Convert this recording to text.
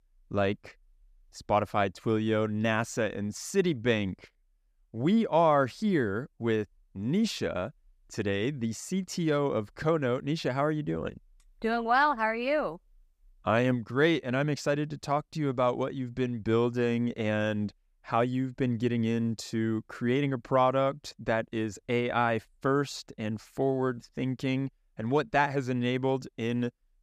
like Spotify, Twilio, NASA and Citibank. We are here with Nisha today, the CTO of CoNote. Nisha, how are you doing? Doing well. How are you? I am great and I'm excited to talk to you about what you've been building and how you've been getting into creating a product that is AI first and forward thinking and what that has enabled in